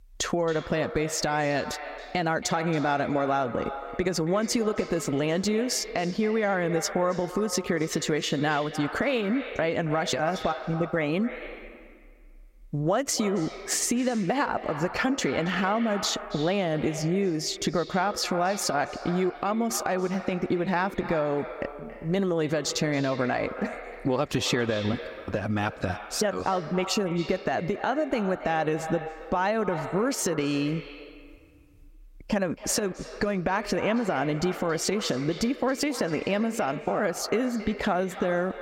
toward a plant-based diet and aren't talking about it more loudly because once you look at this land use and here we are in this horrible food security situation now with ukraine right and russia yes. blocking the grain once you see the map of the country and how much land is used to grow crops for livestock you almost i would think that you would have to go minimally vegetarian overnight we'll have to share that link that map that. So. Yeah, I'll make sure that you get that. The other thing with that is the biodiversity kind of so going back to the Amazon and deforestation, the deforestation in the Amazon forest is because they're